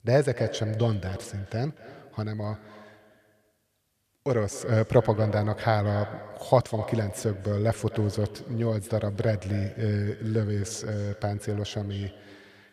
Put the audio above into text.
de ezeket sem dandár szinten, hanem a Orosz uh, propagandának hála 69 szögből lefotózott 8 darab Bradley uh, lövészpáncélos, uh, ami